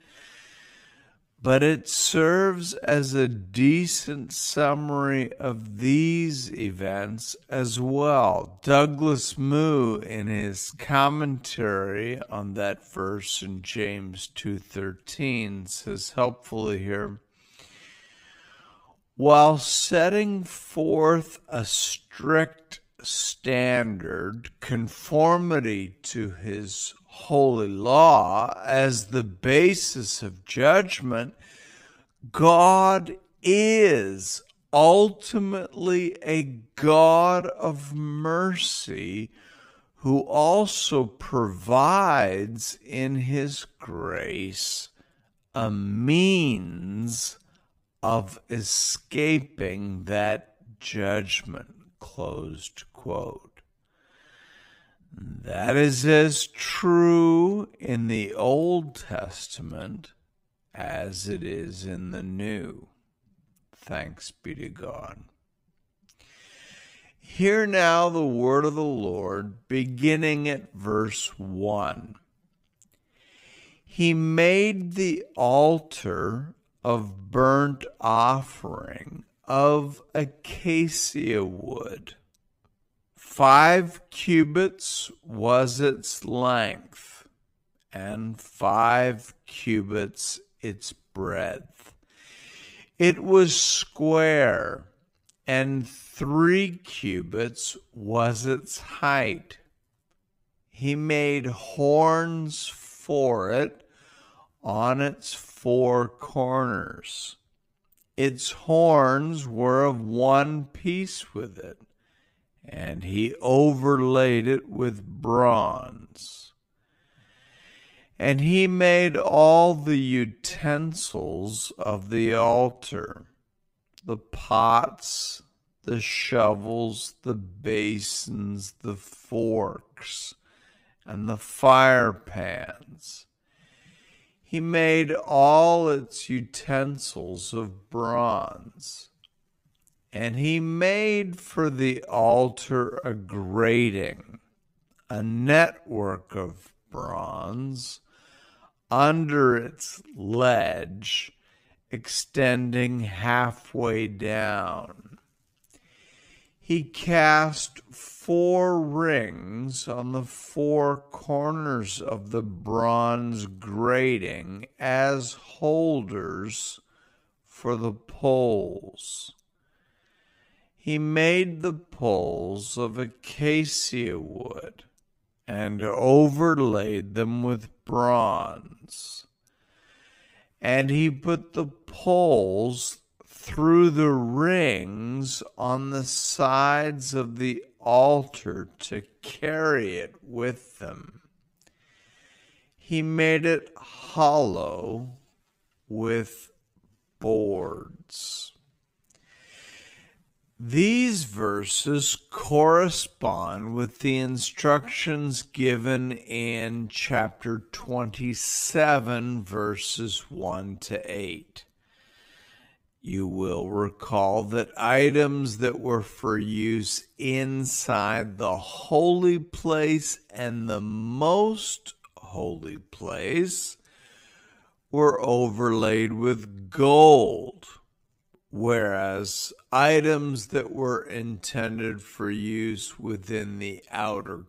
but it serves as a decent summary of these events as well. Douglas Moo in his commentary on that verse in James 2:13 says helpfully here, while setting forth a strict standard conformity to his holy law as the basis of judgment, God is ultimately a god of mercy who also provides in his grace a means of escaping that judgment, closed quote. That is as true in the Old Testament as it is in the new. Thanks be to God. Hear now the word of the Lord, beginning at verse one. He made the altar of burnt offering of acacia wood. Five cubits was its length, and five cubits its breadth. It was square, and three cubits was its height. He made horns for it on its four corners its horns were of one piece with it and he overlaid it with bronze and he made all the utensils of the altar the pots the shovels the basins the forks and the firepans he made all its utensils of bronze and he made for the altar a grating a network of bronze under its ledge extending halfway down he cast four rings on the four corners of the bronze grating as holders for the poles. He made the poles of acacia wood and overlaid them with bronze. And he put the poles through the rings on the sides of the altar to carry it with them. He made it hollow with boards. These verses correspond with the instructions given in chapter 27, verses 1 to 8. You will recall that items that were for use inside the holy place and the most holy place were overlaid with gold, whereas items that were intended for use within the outer